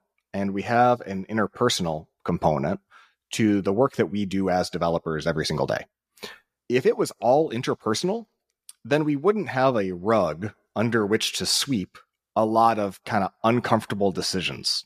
and we have an interpersonal component to the work that we do as developers every single day, if it was all interpersonal, then we wouldn't have a rug under which to sweep. A lot of kind of uncomfortable decisions.